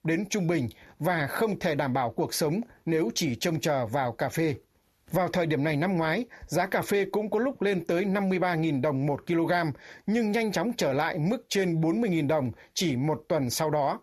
đến trung bình và không thể đảm bảo cuộc sống nếu chỉ trông chờ vào cà phê. Vào thời điểm này năm ngoái, giá cà phê cũng có lúc lên tới 53.000 đồng một kg, nhưng nhanh chóng trở lại mức trên 40.000 đồng chỉ một tuần sau đó.